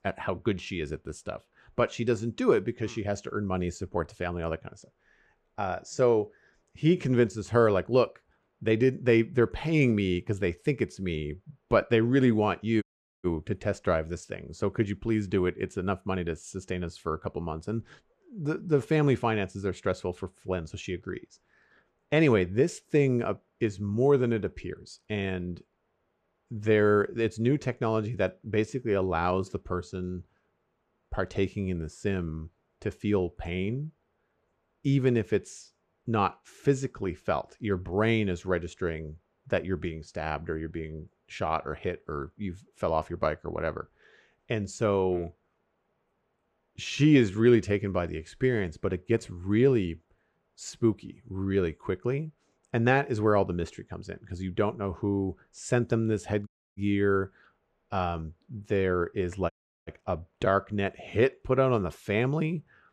at how good she is at this stuff. But she doesn't do it because she has to earn money, support the family, all that kind of stuff. Uh, so he convinces her, like, look, they did, they, they're did—they they paying me because they think it's me, but they really want you to test drive this thing. So could you please do it? It's enough money to sustain us for a couple months. And the, the family finances are stressful for Flynn. So she agrees. Anyway, this thing is more than it appears. And there it's new technology that basically allows the person. Partaking in the sim to feel pain, even if it's not physically felt, your brain is registering that you're being stabbed or you're being shot or hit or you fell off your bike or whatever. And so she is really taken by the experience, but it gets really spooky really quickly. And that is where all the mystery comes in because you don't know who sent them this headgear um there is like a dark net hit put out on the family